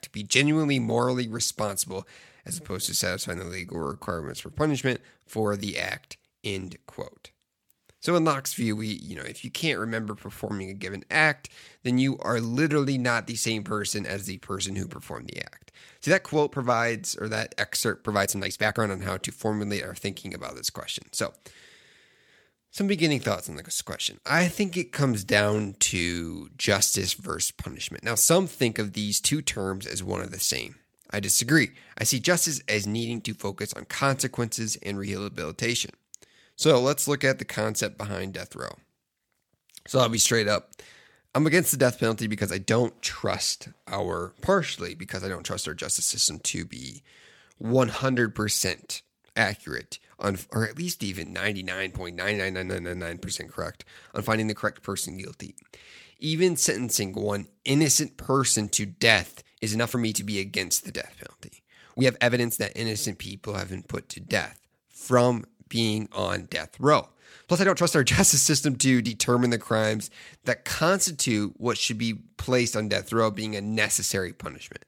be genuinely morally responsible as opposed to satisfying the legal requirements for punishment for the act? End quote. So in Locke's view, we, you know, if you can't remember performing a given act, then you are literally not the same person as the person who performed the act. So that quote provides or that excerpt provides some nice background on how to formulate our thinking about this question. So some beginning thoughts on this question. I think it comes down to justice versus punishment. Now, some think of these two terms as one of the same. I disagree. I see justice as needing to focus on consequences and rehabilitation so let's look at the concept behind death row. so i'll be straight up. i'm against the death penalty because i don't trust our partially because i don't trust our justice system to be 100% accurate on, or at least even 99.999999% correct on finding the correct person guilty. even sentencing one innocent person to death is enough for me to be against the death penalty. we have evidence that innocent people have been put to death from being on death row. Plus I don't trust our justice system to determine the crimes that constitute what should be placed on death row being a necessary punishment.